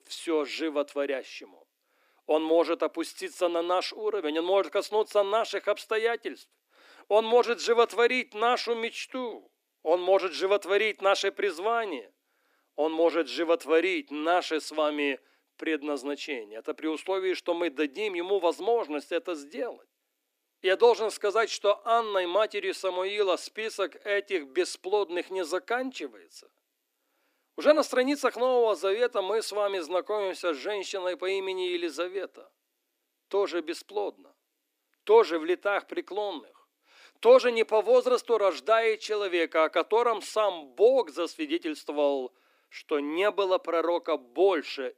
все животворящему. Он может опуститься на наш уровень, он может коснуться наших обстоятельств, он может животворить нашу мечту, он может животворить наше призвание, он может животворить наше с вами предназначение. Это при условии, что мы дадим ему возможность это сделать. Я должен сказать, что Анной, матери Самуила, список этих бесплодных не заканчивается. Уже на страницах Нового Завета мы с вами знакомимся с женщиной по имени Елизавета. Тоже бесплодно, тоже в летах преклонных, тоже не по возрасту рождает человека, о котором сам Бог засвидетельствовал, что не было пророка больше